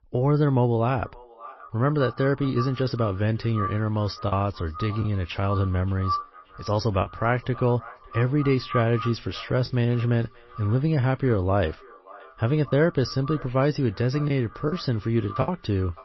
or their mobile app. Remember that therapy isn't just about venting your innermost thoughts or digging into childhood memories. It's also about practical everyday strategies for stress management and living a happier life. Having a therapist simply provides you a designated person for you to talk to